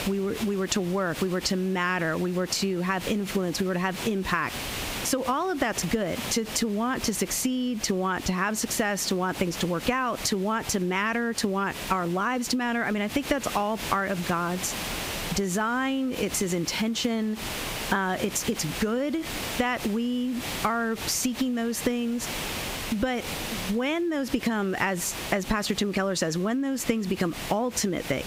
we were we were to work we were to matter we were to have influence we were to have impact so all of that's good—to to want to succeed, to want to have success, to want things to work out, to want to matter, to want our lives to matter. I mean, I think that's all part of God's design. It's His intention. Uh, it's it's good that we are seeking those things, but when those become as as Pastor Tim Keller says, when those things become ultimate